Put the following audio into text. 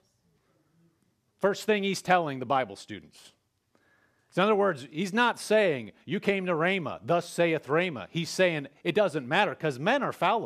First thing he's telling the Bible students in other words he's not saying you came to ramah thus saith ramah he's saying it doesn't matter because men are